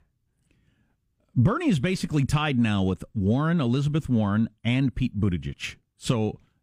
Bernie is basically tied now with Warren Elizabeth Warren and Pete Buttigieg, so.